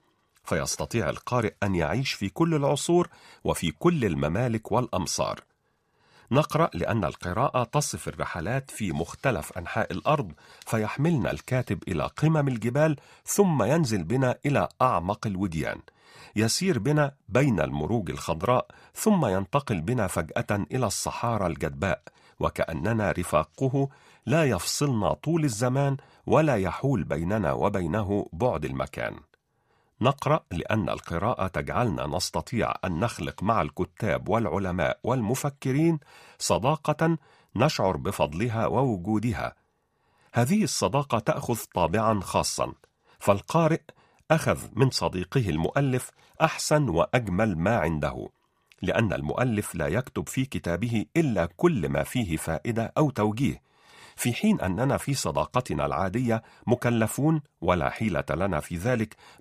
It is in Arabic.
فيستطيع القارئ ان يعيش في كل العصور وفي كل الممالك والامصار نقرا لان القراءه تصف الرحلات في مختلف انحاء الارض فيحملنا الكاتب الى قمم الجبال ثم ينزل بنا الى اعمق الوديان يسير بنا بين المروج الخضراء ثم ينتقل بنا فجاه الى الصحارى الجدباء وكاننا رفاقه لا يفصلنا طول الزمان ولا يحول بيننا وبينه بعد المكان نقرا لان القراءه تجعلنا نستطيع ان نخلق مع الكتاب والعلماء والمفكرين صداقه نشعر بفضلها ووجودها هذه الصداقه تاخذ طابعا خاصا فالقارئ اخذ من صديقه المؤلف احسن واجمل ما عنده لان المؤلف لا يكتب في كتابه الا كل ما فيه فائده او توجيه في حين اننا في صداقتنا العاديه مكلفون ولا حيله لنا في ذلك